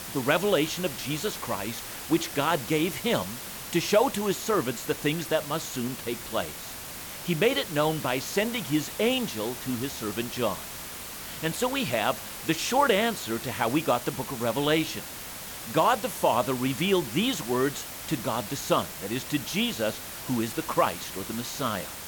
The revelation of Jesus Christ, which God gave him to show to his servants the things that must soon take place. He made it known by sending his angel to his servant John. And so we have the short answer to how we got the book of Revelation. God the Father revealed these words to God the Son, that is, to Jesus, who is the Christ or the Messiah.